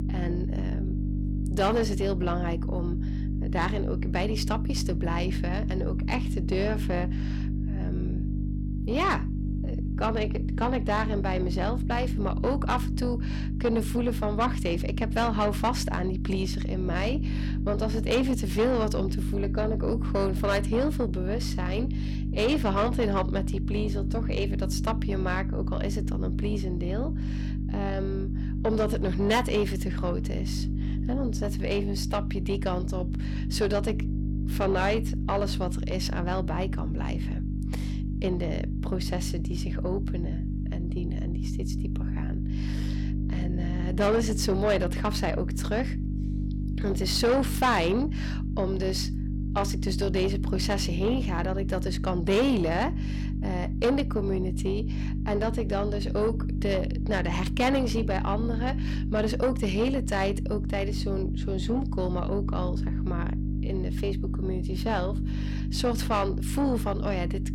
en um, dan is het heel belangrijk om daarin ook bij die stapjes te blijven en ook echt te durven ja um, yeah. Kan ik, kan ik daarin bij mezelf blijven, maar ook af en toe kunnen voelen van wacht even, ik heb wel houvast aan die pleaser in mij, want als het even te veel wordt om te voelen, kan ik ook gewoon vanuit heel veel bewustzijn even hand in hand met die pleaser toch even dat stapje maken, ook al is het dan een pleasendeel, um, omdat het nog net even te groot is. En dan zetten we even een stapje die kant op, zodat ik vanuit alles wat er is er wel bij kan blijven. In de processen die zich openen en dienen en die steeds dieper gaan. En uh, dan is het zo mooi, dat gaf zij ook terug. Want het is zo fijn om dus, als ik dus door deze processen heen ga, dat ik dat dus kan delen uh, in de community. En dat ik dan dus ook de, nou, de herkenning zie bij anderen. Maar dus ook de hele tijd, ook tijdens zo'n, zo'n Zoom call, maar ook al zeg maar in de Facebook community zelf, soort van voel van oh ja dit